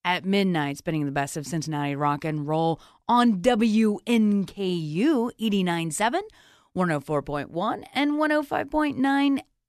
at midnight spending the best of Cincinnati rock and roll on WNKU 89.7 nine seven. 104.1 and